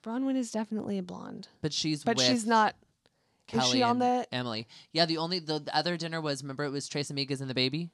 bronwyn is definitely a blonde but she's but with she's not Kelly is she on that emily yeah the only the, the other dinner was remember it was trace amigas and the baby